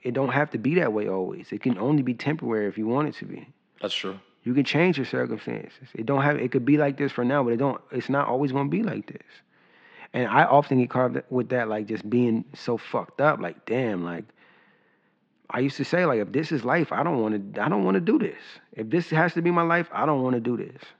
it don't have to be that way always. It can only be temporary if you want it to be. That's true. You can change your circumstances. It don't have. It could be like this for now, but it don't. It's not always going to be like this. And I often get caught with that, like just being so fucked up. Like damn, like I used to say, like if this is life, I don't want to do this. If this has to be my life, I don't want to do this.